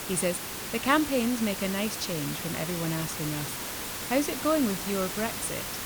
He says, The campaigns make a nice change from everyone asking us, How's it going with your Brexit?